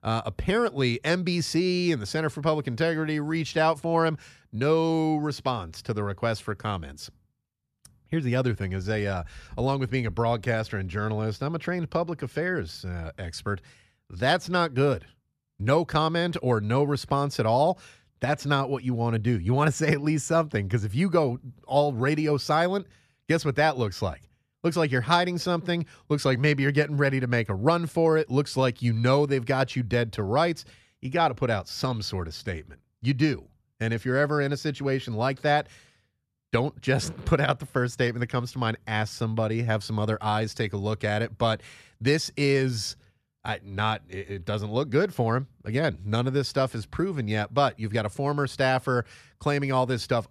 apparently NBC and the Center for Public Integrity reached out for him no response to the request for comments here's the other thing is a uh, along with being a broadcaster and journalist I'm a trained public affairs uh, expert that's not good no comment or no response at all that's not what you want to do. You want to say at least something because if you go all radio silent, guess what that looks like? Looks like you're hiding something. Looks like maybe you're getting ready to make a run for it. Looks like you know they've got you dead to rights. You got to put out some sort of statement. You do. And if you're ever in a situation like that, don't just put out the first statement that comes to mind. Ask somebody, have some other eyes take a look at it. But this is. I, not it doesn't look good for him again none of this stuff is proven yet but you've got a former staffer claiming all this stuff